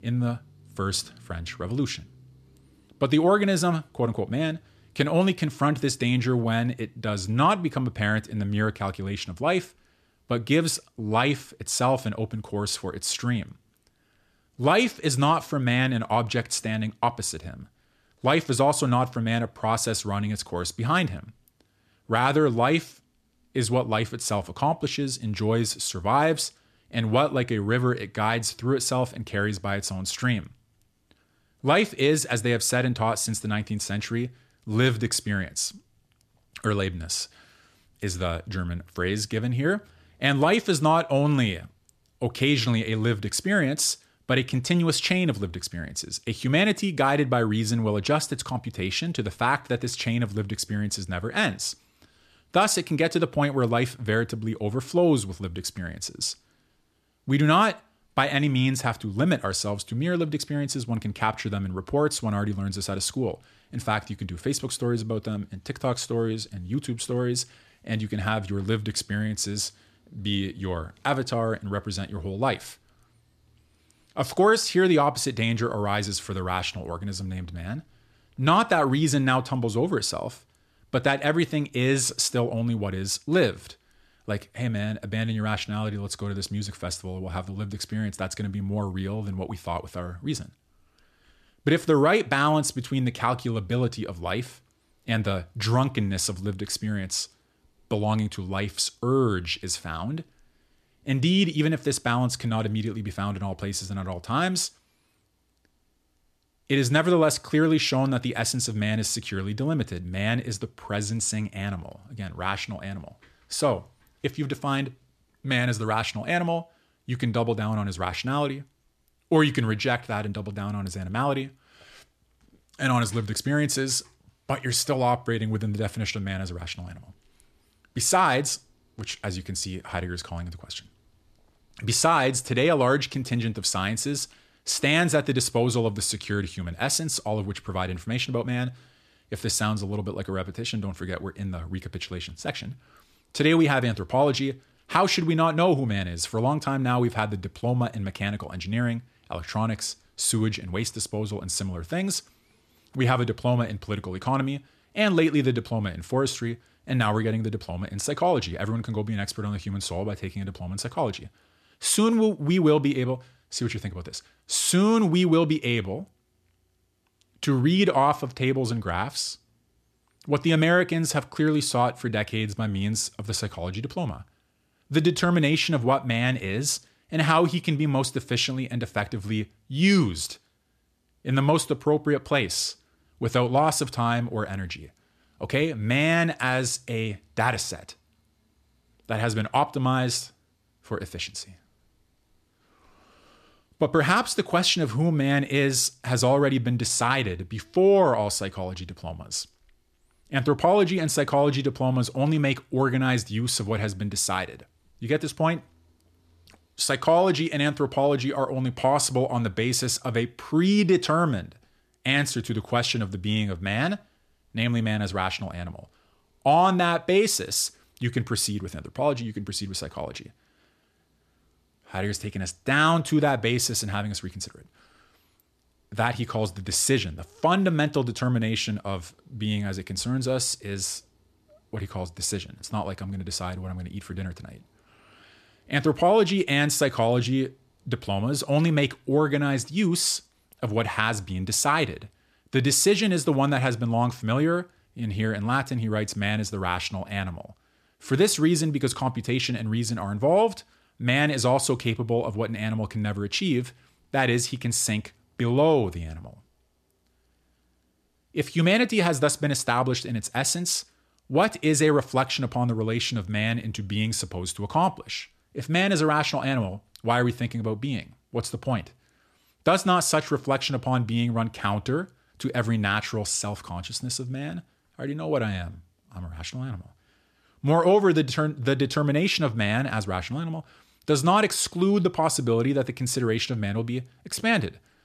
in the first French Revolution. But the organism, quote unquote, man, can only confront this danger when it does not become apparent in the mere calculation of life, but gives life itself an open course for its stream. Life is not for man an object standing opposite him. Life is also not for man a process running its course behind him. Rather, life is what life itself accomplishes, enjoys, survives, and what, like a river, it guides through itself and carries by its own stream. Life is, as they have said and taught since the 19th century, lived experience. Erlebnis is the German phrase given here. And life is not only occasionally a lived experience but a continuous chain of lived experiences a humanity guided by reason will adjust its computation to the fact that this chain of lived experiences never ends thus it can get to the point where life veritably overflows with lived experiences we do not by any means have to limit ourselves to mere lived experiences one can capture them in reports one already learns this out of school in fact you can do facebook stories about them and tiktok stories and youtube stories and you can have your lived experiences be your avatar and represent your whole life of course, here the opposite danger arises for the rational organism named man. Not that reason now tumbles over itself, but that everything is still only what is lived. Like, hey man, abandon your rationality, let's go to this music festival, we'll have the lived experience. That's going to be more real than what we thought with our reason. But if the right balance between the calculability of life and the drunkenness of lived experience belonging to life's urge is found, Indeed, even if this balance cannot immediately be found in all places and at all times, it is nevertheless clearly shown that the essence of man is securely delimited. Man is the presencing animal, again, rational animal. So, if you've defined man as the rational animal, you can double down on his rationality, or you can reject that and double down on his animality and on his lived experiences, but you're still operating within the definition of man as a rational animal. Besides, which, as you can see, Heidegger is calling into question, Besides, today a large contingent of sciences stands at the disposal of the secured human essence, all of which provide information about man. If this sounds a little bit like a repetition, don't forget, we're in the recapitulation section. Today we have anthropology. How should we not know who man is? For a long time now, we've had the diploma in mechanical engineering, electronics, sewage and waste disposal, and similar things. We have a diploma in political economy, and lately the diploma in forestry, and now we're getting the diploma in psychology. Everyone can go be an expert on the human soul by taking a diploma in psychology soon we'll, we will be able, see what you think about this, soon we will be able to read off of tables and graphs what the americans have clearly sought for decades by means of the psychology diploma, the determination of what man is and how he can be most efficiently and effectively used in the most appropriate place without loss of time or energy. okay, man as a data set that has been optimized for efficiency but perhaps the question of who man is has already been decided before all psychology diplomas anthropology and psychology diplomas only make organized use of what has been decided you get this point psychology and anthropology are only possible on the basis of a predetermined answer to the question of the being of man namely man as rational animal on that basis you can proceed with anthropology you can proceed with psychology has taken us down to that basis and having us reconsider it that he calls the decision the fundamental determination of being as it concerns us is what he calls decision it's not like i'm going to decide what i'm going to eat for dinner tonight anthropology and psychology diplomas only make organized use of what has been decided the decision is the one that has been long familiar in here in latin he writes man is the rational animal for this reason because computation and reason are involved man is also capable of what an animal can never achieve, that is, he can sink below the animal. if humanity has thus been established in its essence, what is a reflection upon the relation of man into being supposed to accomplish? if man is a rational animal, why are we thinking about being? what's the point? does not such reflection upon being run counter to every natural self consciousness of man? i already know what i am. i'm a rational animal. moreover, the, deter- the determination of man as rational animal does not exclude the possibility that the consideration of man will be expanded